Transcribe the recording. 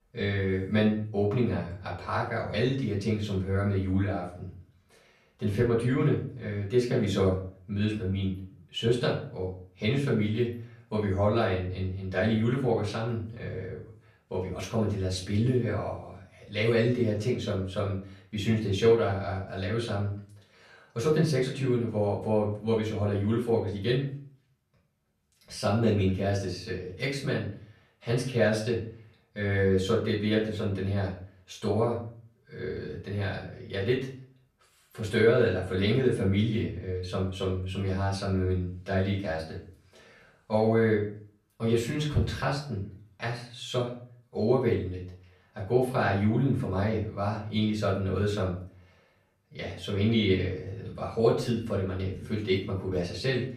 øh, Men åbninger af pakker Og alle de her ting som hører med juleaften Den 25. Øh, det skal vi så mødes med min søster Og hendes familie hvor vi holder en, en, en dejlig julefrokost sammen, øh, hvor vi også kommer til at spille og lave alle de her ting, som, som vi synes det er sjovt at, at, at lave sammen. Og så den 26. Hvor, hvor, hvor vi så holder julefrokost igen sammen med min kæreste øh, eksmand hans kæreste, øh, så det bliver sådan den her store, øh, den her ja, lidt forstørrede eller forlængede familie, øh, som, som, som jeg har sammen med min dejlige kæreste. Og, øh, og jeg synes, kontrasten er så overvældende, at gå fra julen for mig var egentlig sådan noget, som, ja, som egentlig øh, var hård tid for det, man følte ikke, man kunne være sig selv,